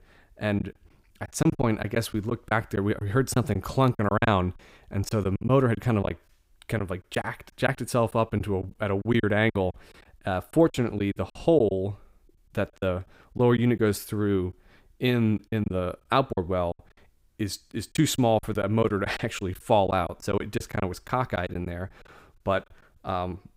and at some point i guess we looked back there we heard something clunking around and so the motor had kind of like kind of like jacked jacked itself up into a at a weird angle uh, fortunately the hole that the lower unit goes through in in the outboard well is is too small for the motor to actually fall out, so it just kind of was cockeyed in there. But um,